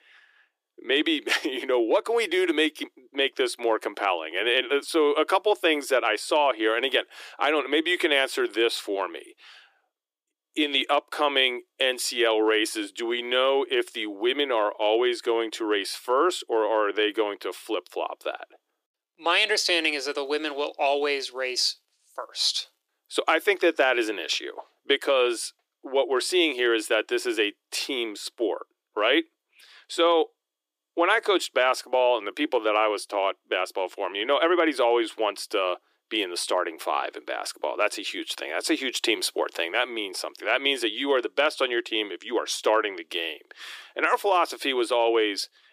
maybe you know, what can we do to make make this more compelling? and and so a couple things that I saw here, and again, I don't maybe you can answer this for me. In the upcoming NCL races, do we know if the women are always going to race first or are they going to flip flop that? My understanding is that the women will always race first. So I think that that is an issue because what we're seeing here is that this is a team sport, right? So when I coached basketball and the people that I was taught basketball for, me, you know, everybody's always wants to being the starting five in basketball. That's a huge thing. That's a huge team sport thing. That means something. That means that you are the best on your team if you are starting the game. And our philosophy was always